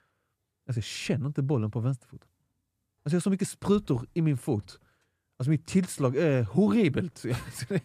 jag känner inte bollen på vänsterfoten. Alltså jag har så mycket sprutor i min fot. Alltså mitt tillslag är horribelt.